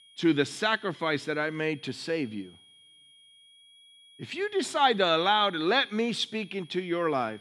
to the sacrifice that I made to save you. If you decide to allow to let me speak into your